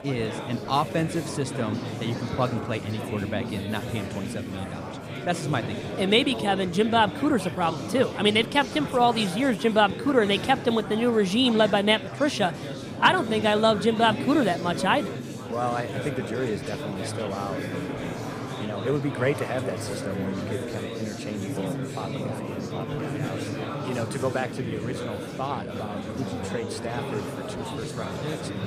is an offensive system that you can plug and play any quarterback in and not pay him $27 million that's just my thinking and maybe kevin jim bob cooter's a problem too i mean they've kept him for all these years jim bob cooter and they kept him with the new regime led by matt patricia i don't think i love jim bob cooter that much either well i, I think the jury is definitely still out and, and you know it would be great to have that system where you could kind of interchangeable plop a guy in plop a guy out you know to go back to the original thought about would you trade stafford for two first round picks